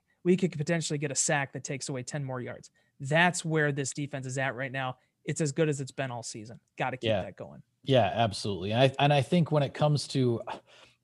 we could potentially get a sack that takes away 10 more yards that's where this defense is at right now it's as good as it's been all season got to keep yeah. that going yeah absolutely and I, and I think when it comes to